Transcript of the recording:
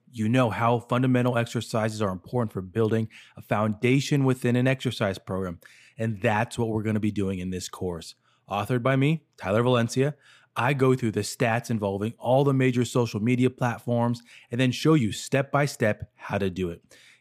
you know how fundamental exercises are important for building a foundation within an exercise program. And that's what we're going to be doing in this course, authored by me, Tyler Valencia. I go through the stats involving all the major social media platforms and then show you step by step how to do it.